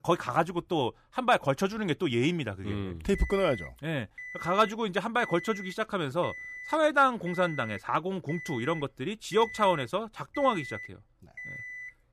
거기 가가지고 또한발 걸쳐주는 게또 예의입니다, 그게. 음, 테이프 끊어야죠. 예. 네, 가가지고 이제 한발 걸쳐주기 시작하면서 사회당 공산당의 사공공투 이런 것들이 지역 차원에서 작동하기 시작해요. 네. 네.